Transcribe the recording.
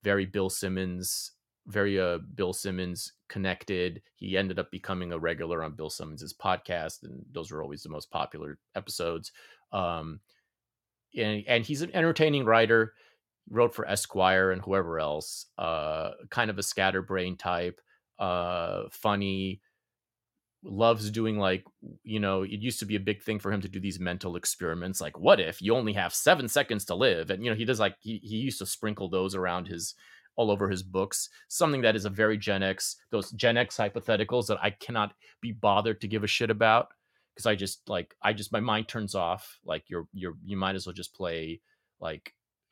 Very Bill Simmons very uh, bill simmons connected he ended up becoming a regular on bill simmons's podcast and those are always the most popular episodes um, and, and he's an entertaining writer wrote for esquire and whoever else uh, kind of a scatterbrain type uh, funny loves doing like you know it used to be a big thing for him to do these mental experiments like what if you only have seven seconds to live and you know he does like he, he used to sprinkle those around his all over his books, something that is a very Gen X, those Gen X hypotheticals that I cannot be bothered to give a shit about. Cause I just, like, I just, my mind turns off. Like, you're, you're, you might as well just play like